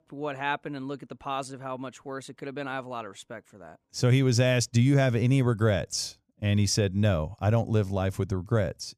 what happened and look at the positive, how much worse it could have been. I have a lot of respect for that. So he was asked, "Do you have any regrets?" And he said, "No, I don't live life with the regrets.